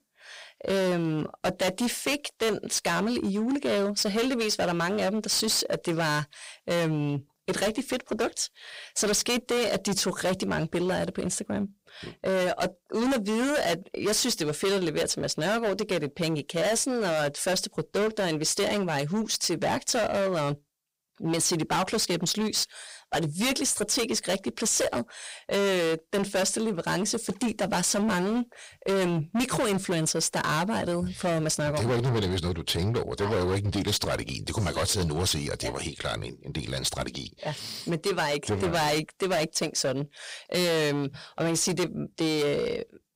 Øh, og da de fik den skammel i julegave, så heldigvis var der mange af dem, der synes, at det var... Øh, et rigtig fedt produkt. Så der skete det, at de tog rigtig mange billeder af det på Instagram. Okay. Øh, og uden at vide, at jeg synes, det var fedt at levere til Mads Nørregård, det gav de penge i kassen, og at første produkt og investering var i hus til værktøjet, og med i bagklodskabens lys. Var det virkelig strategisk rigtig placeret, øh, den første leverance, fordi der var så mange øh, mikroinfluencers, der arbejdede for at snakke om det? var om. ikke nødvendigvis noget, du tænkte over. Det var jo ikke en del af strategien. Det kunne man godt sidde nu og sige, at det var helt klart en, en del af en strategi. Ja, men det var ikke tænkt det var, det var sådan. Øh, og man kan sige, det... det